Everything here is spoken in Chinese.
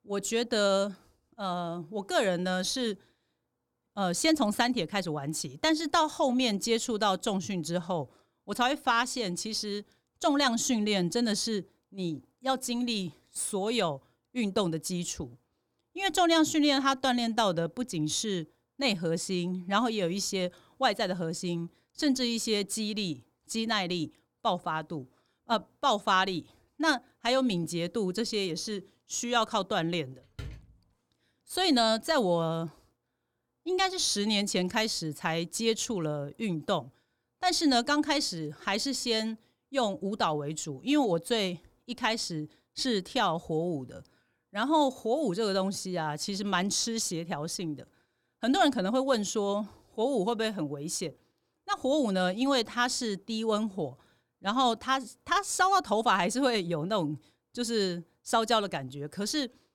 我觉得。呃，我个人呢是，呃，先从三铁开始玩起，但是到后面接触到重训之后，我才会发现，其实重量训练真的是你要经历所有运动的基础，因为重量训练它锻炼到的不仅是内核心，然后也有一些外在的核心，甚至一些肌力、肌耐力、爆发度，呃，爆发力，那还有敏捷度，这些也是需要靠锻炼的。所以呢，在我应该是十年前开始才接触了运动，但是呢，刚开始还是先用舞蹈为主，因为我最一开始是跳火舞的。然后火舞这个东西啊，其实蛮吃协调性的。很多人可能会问说，火舞会不会很危险？那火舞呢，因为它是低温火，然后它它烧到头发还是会有那种就是烧焦的感觉，可是。